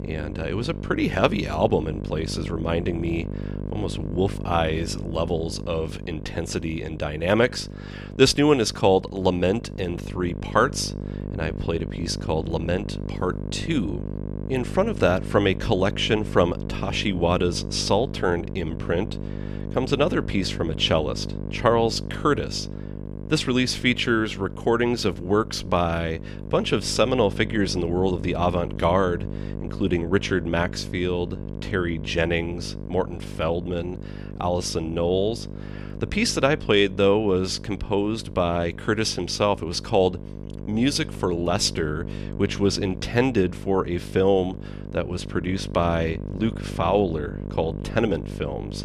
and uh, it was a pretty heavy album in places reminding me almost wolf eyes levels of intensity and dynamics this new one is called lament in three parts and i played a piece called lament part two in front of that from a collection from tashi wada's saltern imprint comes another piece from a cellist charles curtis this release features recordings of works by a bunch of seminal figures in the world of the avant-garde, including Richard Maxfield, Terry Jennings, Morton Feldman, Alison Knowles. The piece that I played though was composed by Curtis himself. It was called Music for Lester, which was intended for a film that was produced by Luke Fowler called Tenement Films.